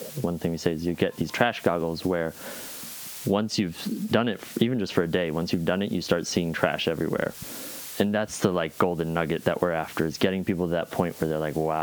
one thing we say is you get these trash goggles where once you've done it, even just for a day, once you've done it, you start seeing trash everywhere. And that's the like golden nugget that we're after is getting people to that point where they're like,